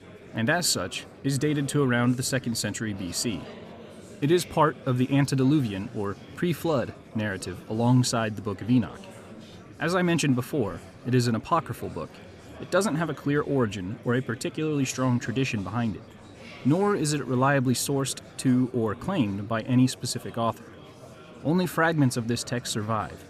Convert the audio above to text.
and as such is dated to around the second century BC. It is part of the antediluvian or pre flood narrative alongside the Book of Enoch. As I mentioned before, it is an apocryphal book. It doesn't have a clear origin or a particularly strong tradition behind it, nor is it reliably sourced to or claimed by any specific author. Only fragments of this text survive,